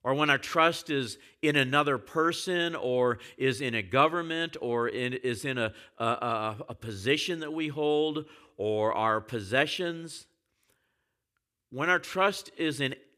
or when our trust is in another person, or is in a government, or in, is in a, a, a position that we hold, or our possessions. When our trust is in